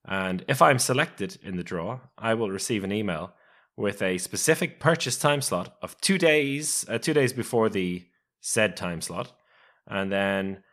And if I'm selected in the draw, I will receive an email with a specific purchase time slot of two days uh, two days before the said time slot. And then